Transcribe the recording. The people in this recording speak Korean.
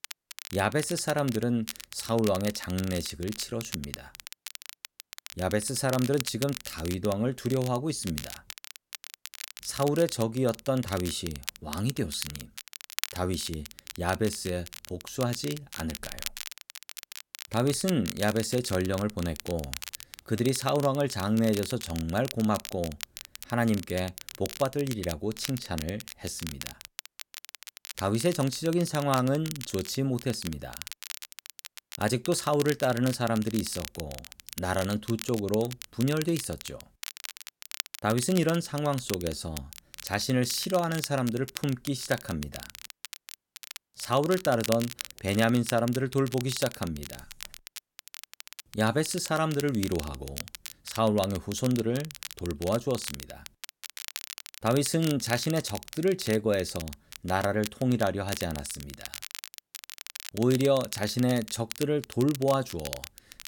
야베스 사람들은 사울 왕의 장례식을 치러줍니다. 야베스 사람들은 지금 다윗 왕을 두려워하고 있습니다. 사울의 적이었던 다윗이 왕이 되었으니, 다윗이 야베스에 복수하지 않을까요? 다윗은 야베스의 전령을 보냈고, 그들이 사울 왕을 장례해 줘서 정말 고맙고 하나님께 복받을 일이라고 칭찬을 했습니다. 다윗의 정치적인 상황은 좋지 못했습니다. 아직도 사울을 따르는 사람들이 있었고, 나라는 두 쪽으로 분열돼 있었죠. 다윗은 이런 상황 속에서 자신을 싫어하는 사람들을 품기 시작합니다. 사울을 따르던 베냐민 사람들을 돌보기 시작합니다. 야베스 사람들을 위로하고, 사울왕의 후손들을 돌보아 주었습니다. 다윗은 자신의 적들을 제거해서 나라를 통일하려 하지 않았습니다. 오히려 자신의 적들을 돌보아 주어